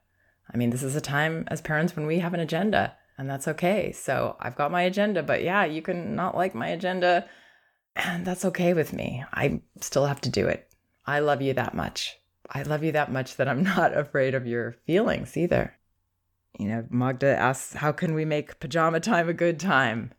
I mean, this is a time as parents when we have an agenda and that's okay. So I've got my agenda, but yeah, you can not like my agenda and that's okay with me. I still have to do it. I love you that much. I love you that much that I'm not afraid of your feelings either. You know, Magda asks, how can we make pajama time a good time?